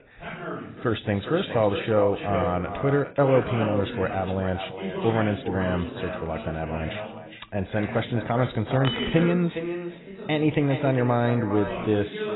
First things first, follow the show on Twitter, L O P N underscore avalanche. Over on Instagram, search for Lockdown Avalanche and send questions, comments, concerns, opinions. Anything that's on your mind with this